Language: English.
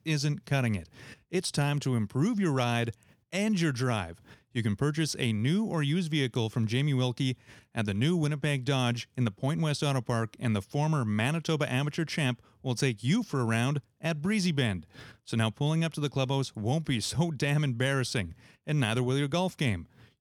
isn't cutting it. It's time to improve your ride. And your drive, you can purchase a new or used vehicle from Jamie Wilkie at the new Winnipeg Dodge in the Point West Auto Park, and the former Manitoba amateur champ will take you for a round at Breezy Bend. So now pulling up to the clubhouse won't be so damn embarrassing, and neither will your golf game.